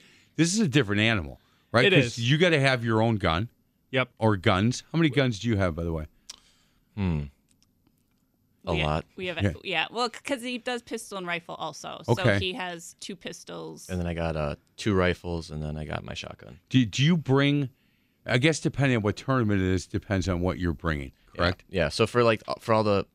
this is a different animal right cuz you got to have your own gun yep or guns how many guns do you have by the way hmm a lot. We have, we have a, yeah. yeah. Well, because he does pistol and rifle also, so okay. he has two pistols. And then I got uh two rifles, and then I got my shotgun. Do, do you bring? I guess depending on what tournament it is, depends on what you're bringing, correct? Yeah. yeah. So for like for all the